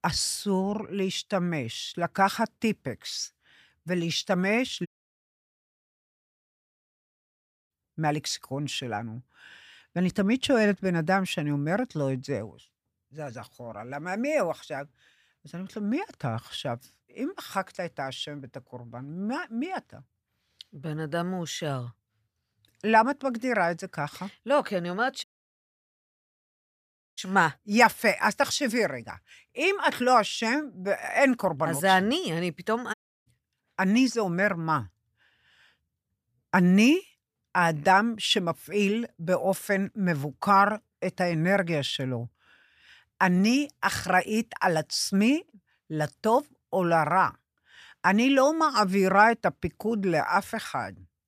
אסור להשתמש, לקחת טיפקס ולהשתמש, למחוק מהלקסיקון שלנו. ואני תמיד שואלת בן אדם, שאני אומרת לו את זה, זז אחורה, למה מי הוא עכשיו? אז אני אומרת לו, מי אתה עכשיו? אם מחקת את האשם ואת הקורבן, מה, מי אתה? בן אדם מאושר. למה את מגדירה את זה ככה? לא, כי אני אומרת שכשאין האשמה. יפה, אז תחשבי רגע. אם את לא אשם, אין קורבנות. אז זה שם. אני, אני פתאום אני. אני זה אומר מה? אני האדם שמפעיל באופן מבוקר את האנרגיה שלו. אני אחראית על עצמי, לטוב או לרע. אני לא מעבירה את הפיקוד לאף אחד.